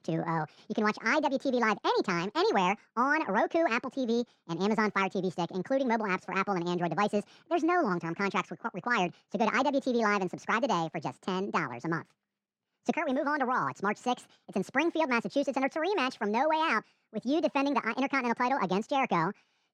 You can watch IWTV Live anytime, anywhere on Roku, Apple TV, and Amazon Fire TV Stick, including mobile apps for Apple and Android devices. There's no long term contracts requ- required. So go to IWTV Live and subscribe today for just $10 a month. So, Kurt, we move on to Raw. It's March 6th. It's in Springfield, Massachusetts, and it's a rematch from No Way Out, with you defending the Intercontinental Title against Jericho.